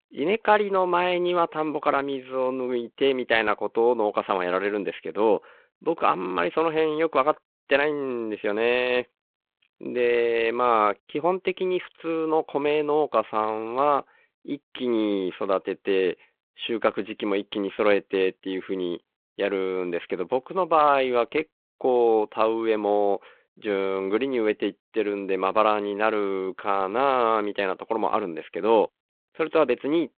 稲刈りの前には田んぼから水を抜いてみたいなことを農家さんはやられるんですけど、僕あんまりその辺よくわかってないんですよね。で、まあ、基本的に普通の米農家さんは一気に育てて、収穫時期も一気に揃えてっていうふうにやるんですけど、僕の場合は結構田植えもじゅんぐりに植えていってるんでまばらになるかなみたいなところもあるんですけど、それとは別に